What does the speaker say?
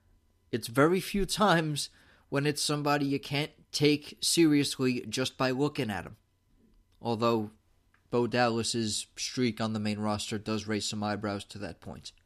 It's very few times when it's somebody you can't take seriously just by looking at him. Although, Bo Dallas's streak on the main roster does raise some eyebrows to that point.